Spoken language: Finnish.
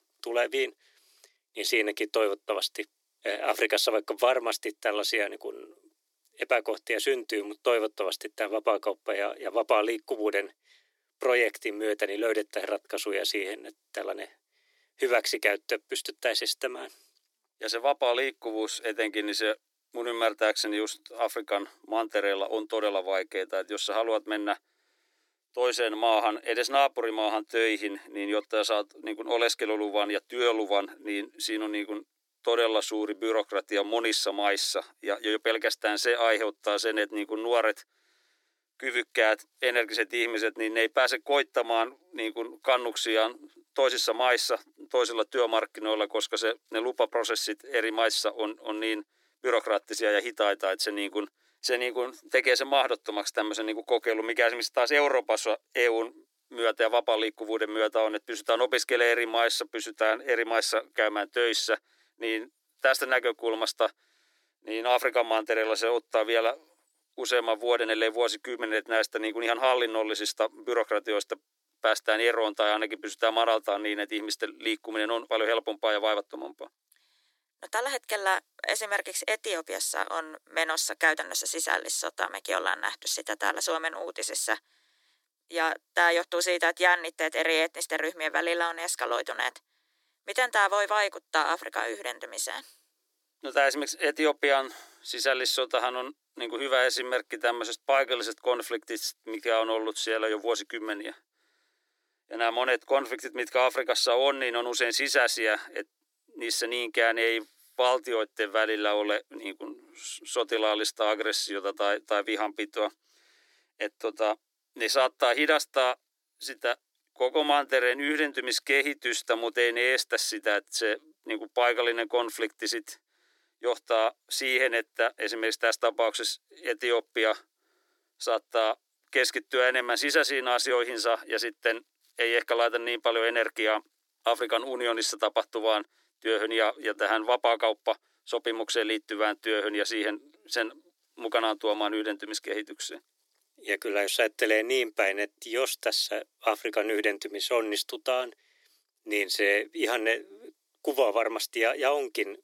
tuleviin, niin siinäkin toivottavasti Afrikassa vaikka varmasti tällaisia niin kuin epäkohtia syntyy, mutta toivottavasti tämä vapaa ja, ja vapaa-liikkuvuuden projektin myötä niin löydettäisiin ratkaisuja siihen, että tällainen hyväksikäyttö pystyttäisiin estämään. Ja se vapaa-liikkuvuus etenkin, niin se mun ymmärtääkseni just Afrikan mantereilla on todella vaikeaa, että jos sä haluat mennä toiseen maahan, edes naapurimaahan töihin, niin jotta saat niin kuin oleskeluluvan ja työluvan, niin siinä on niin kuin todella suuri byrokratia monissa maissa. Ja jo pelkästään se aiheuttaa sen, että niin kuin nuoret, kyvykkäät, energiset ihmiset, niin ne ei pääse koittamaan niin kuin kannuksiaan toisissa maissa, toisilla työmarkkinoilla, koska se ne lupaprosessit eri maissa on, on niin byrokraattisia ja hitaita, että se niin kuin se niin kuin tekee sen mahdottomaksi tämmöisen niin kokeilu, mikä esimerkiksi taas Euroopassa EUn myötä ja vapaan liikkuvuuden myötä on, että pysytään opiskelemaan eri maissa, pysytään eri maissa käymään töissä, niin tästä näkökulmasta niin Afrikan maanterilla se ottaa vielä useamman vuoden, ellei vuosikymmenet näistä niin kuin ihan hallinnollisista byrokratioista päästään eroon tai ainakin pysytään madaltaan niin, että ihmisten liikkuminen on paljon helpompaa ja vaivattomampaa. No tällä hetkellä esimerkiksi Etiopiassa on menossa käytännössä sisällissota. Mekin ollaan nähty sitä täällä Suomen uutisissa. Ja tämä johtuu siitä, että jännitteet eri etnisten ryhmien välillä on eskaloituneet. Miten tämä voi vaikuttaa Afrikan yhdentymiseen? No tämä esimerkiksi Etiopian sisällissotahan on niin kuin hyvä esimerkki tämmöisistä paikallisista konfliktista, mikä on ollut siellä jo vuosikymmeniä. Ja nämä monet konfliktit, mitkä Afrikassa on, niin on usein sisäisiä. että Niissä niinkään ei... Valtioiden välillä ole niin kuin sotilaallista aggressiota tai, tai vihanpitoa. Et, tota, ne saattaa hidastaa sitä koko mantereen yhdentymiskehitystä, mutta ei ne estä sitä, että se niin kuin paikallinen konflikti sit johtaa siihen, että esimerkiksi tässä tapauksessa Etiopia saattaa keskittyä enemmän sisäisiin asioihinsa ja sitten ei ehkä laita niin paljon energiaa Afrikan unionissa tapahtuvaan työhön ja, ja tähän vapaakauppasopimukseen liittyvään työhön ja siihen sen mukanaan tuomaan yhdentymiskehitykseen. Ja kyllä jos ajattelee niin päin, että jos tässä Afrikan yhdentymis onnistutaan, niin se ihan ne kuvaa varmasti ja, ja onkin